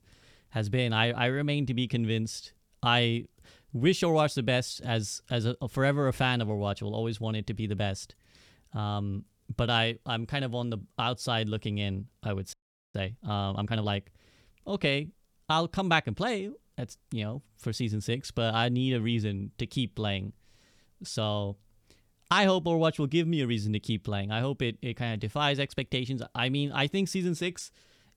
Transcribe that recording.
has been. I i remain to be convinced. I wish or watch the best as as a, a forever a fan of Overwatch. I will always want it to be the best. Um but I, I'm kind of on the outside looking in, I would say. Um uh, I'm kind of like okay, I'll come back and play. That's you know, for season six, but I need a reason to keep playing. So I hope Overwatch will give me a reason to keep playing. I hope it, it kinda defies expectations. I mean, I think season six